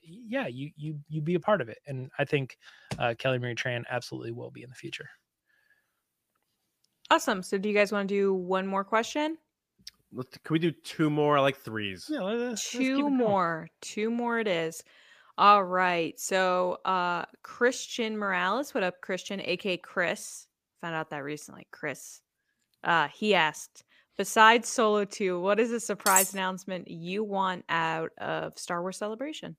yeah, you you you be a part of it. And I think uh, Kelly Marie Tran absolutely will be in the future awesome so do you guys want to do one more question let's, can we do two more I like threes yeah, let's, let's two more two more it is all right so uh christian morales what up christian ak chris found out that recently chris uh, he asked besides solo 2 what is a surprise announcement you want out of star wars celebration